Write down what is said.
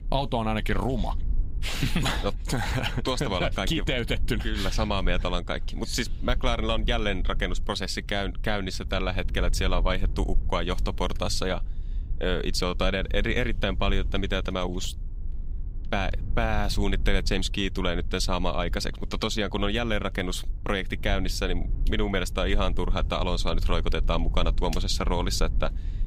Auto on ainakin ruma. Tuosta voi olla kaikki. Kyllä, samaa mieltä ollaan kaikki. Mutta siis McLarenilla on jälleen rakennusprosessi käynnissä tällä hetkellä. Siellä on vaihdettu ukkoa ja Itse otan erittäin paljon, että mitä tämä uusi... Pää, pääsuunnittelija James Key tulee nyt saamaan aikaiseksi. Mutta tosiaan kun on jälleenrakennusprojekti käynnissä, niin minun mielestä on ihan turha, että Alonsoa nyt roikotetaan mukana tuommoisessa roolissa, että